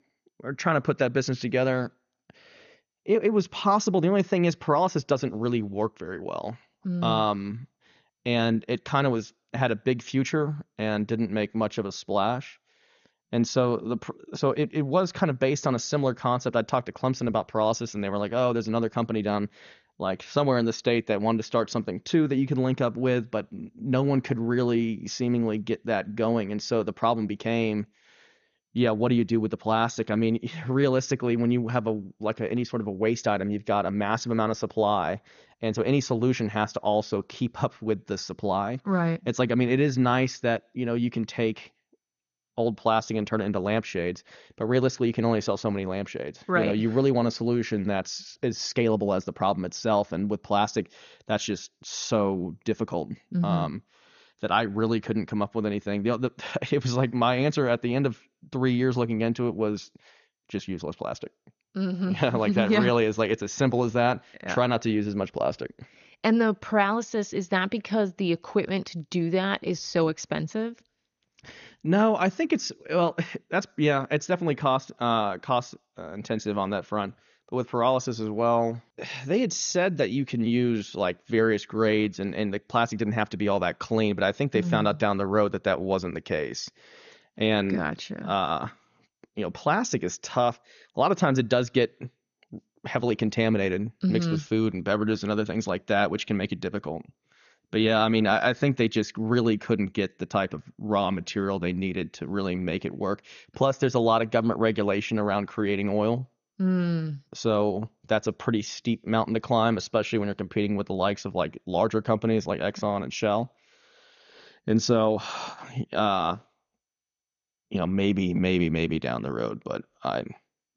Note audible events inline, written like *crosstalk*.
or trying to put that business together, it, it was possible. The only thing is, paralysis doesn't really work very well, mm-hmm. um, and it kind of was had a big future and didn't make much of a splash. And so the so it, it was kind of based on a similar concept. I talked to Clemson about paralysis, and they were like, oh, there's another company down like somewhere in the state that wanted to start something too that you could link up with but no one could really seemingly get that going and so the problem became yeah what do you do with the plastic i mean realistically when you have a like a, any sort of a waste item you've got a massive amount of supply and so any solution has to also keep up with the supply right it's like i mean it is nice that you know you can take Old plastic and turn it into lampshades, but realistically, you can only sell so many lampshades. Right. You, know, you really want a solution that's as scalable as the problem itself, and with plastic, that's just so difficult mm-hmm. um that I really couldn't come up with anything. The, the it was like my answer at the end of three years looking into it was just use less plastic, mm-hmm. *laughs* like that yeah. really is like it's as simple as that. Yeah. Try not to use as much plastic. And the paralysis is that because the equipment to do that is so expensive. No, I think it's well that's yeah it's definitely cost uh, cost intensive on that front, but with paralysis as well, they had said that you can use like various grades and, and the plastic didn't have to be all that clean, but I think they mm-hmm. found out down the road that that wasn't the case and gotcha. uh you know plastic is tough a lot of times it does get heavily contaminated mm-hmm. mixed with food and beverages and other things like that, which can make it difficult. But yeah, I mean, I, I think they just really couldn't get the type of raw material they needed to really make it work. Plus, there's a lot of government regulation around creating oil, mm. so that's a pretty steep mountain to climb, especially when you're competing with the likes of like larger companies like Exxon and Shell. And so, uh, you know, maybe, maybe, maybe down the road, but I, yeah,